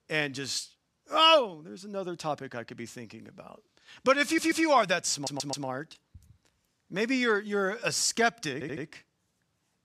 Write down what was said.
and just, oh, there's another topic I could be thinking about. But if you are that smart, maybe you're, you're a skeptic